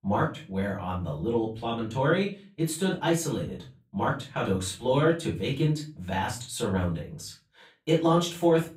marked where on the little plometory it stood isolated, marked how to explore to vacant vast surroundings. It launched forth